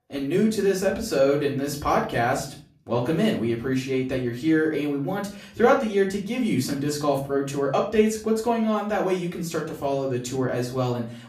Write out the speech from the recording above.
and new to this episode and this podcast, welcome in. We appreciate that you're here, and we want throughout the year to give you some disc golf pro tour updates. What's going on? That way, you can start to follow the tour as well. And